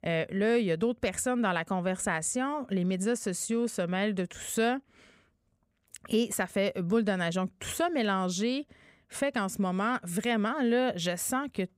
Euh, là, il y a d'autres personnes dans la conversation. Les médias sociaux se mêlent de tout ça. Et ça fait une boule de neige. Donc, tout ça mélangé fait qu'en ce moment, vraiment, là, je sens que